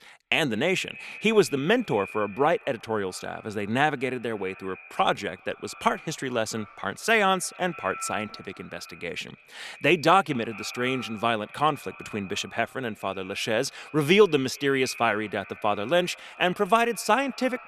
and the nation. He was the mentor for a bright editorial staff as they navigated their way through a project that was part history lesson, part séance, and part scientific investigation. They documented the strange and violent conflict between Bishop Heffern and Father Lachaise, revealed the mysterious fiery death of Father Lynch, and provided scientific